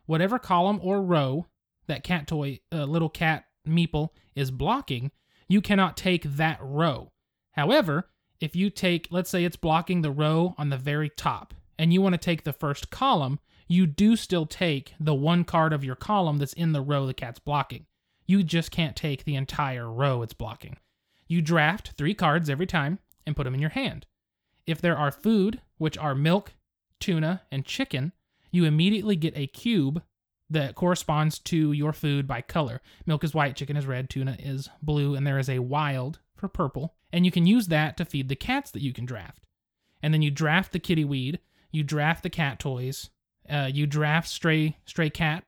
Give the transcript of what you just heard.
Whatever column or row that cat toy uh, little cat meeple is blocking, you cannot take that row. However, if you take, let's say it's blocking the row on the very top and you want to take the first column, you do still take the one card of your column that's in the row the cat's blocking. You just can't take the entire row it's blocking. You draft three cards every time and put them in your hand. If there are food, which are milk, tuna, and chicken, you immediately get a cube that corresponds to your food by color. Milk is white, chicken is red, tuna is blue, and there is a wild for purple. And you can use that to feed the cats that you can draft. And then you draft the kitty weed. You draft the cat toys. Uh, you draft stray stray cat